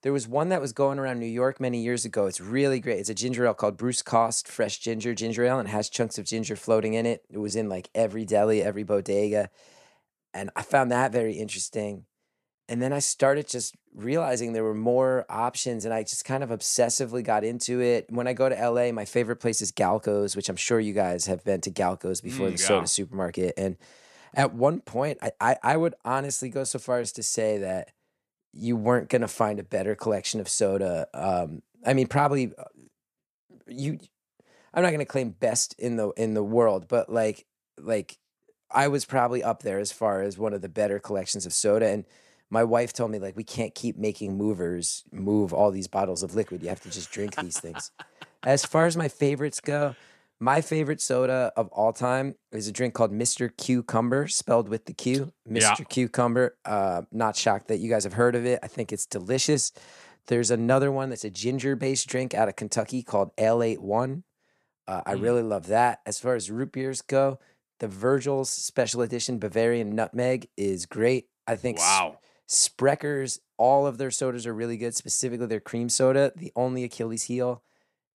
there was one that was going around New York many years ago. It's really great. It's a ginger ale called Bruce Cost Fresh Ginger Ginger Ale, and it has chunks of ginger floating in it. It was in like every deli, every bodega. And I found that very interesting. And then I started just realizing there were more options, and I just kind of obsessively got into it. When I go to LA, my favorite place is Galco's, which I'm sure you guys have been to Galco's before mm, the yeah. soda supermarket. And at one point, I, I, I would honestly go so far as to say that you weren't going to find a better collection of soda um, i mean probably you i'm not going to claim best in the in the world but like like i was probably up there as far as one of the better collections of soda and my wife told me like we can't keep making movers move all these bottles of liquid you have to just drink these things as far as my favorites go my favorite soda of all time is a drink called Mister Cucumber, spelled with the Q. Mister yeah. Cucumber. Uh, not shocked that you guys have heard of it. I think it's delicious. There's another one that's a ginger-based drink out of Kentucky called L81. Uh, I mm. really love that. As far as root beers go, the Virgils special edition Bavarian Nutmeg is great. I think Wow. Spreckers, all of their sodas are really good. Specifically, their cream soda. The only Achilles' heel.